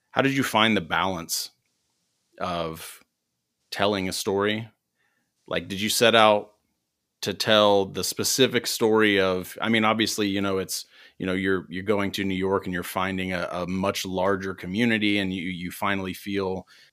how did you find the balance of telling a story like did you set out to tell the specific story of i mean obviously you know it's you know you're you're going to new york and you're finding a, a much larger community and you you finally feel